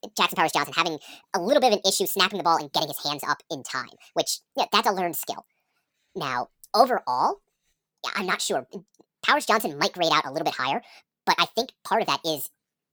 Jackson Powers Johnson having a little bit of an issue snapping the ball and getting his hands up in time which you know, that's a learned skill now overall yeah i'm not sure Powers Johnson might grade out a little bit higher but i think part of that is